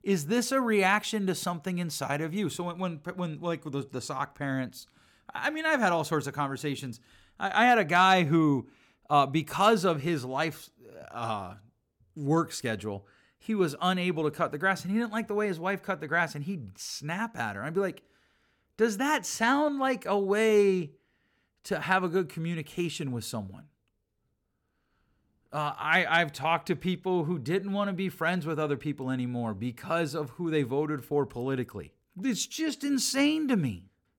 Is this a reaction to something inside of you? So, when, when, when like, the, the sock parents, I mean, I've had all sorts of conversations. I, I had a guy who, uh, because of his life uh, work schedule, he was unable to cut the grass and he didn't like the way his wife cut the grass and he'd snap at her. I'd be like, Does that sound like a way to have a good communication with someone? Uh, I, I've talked to people who didn't want to be friends with other people anymore because of who they voted for politically. It's just insane to me.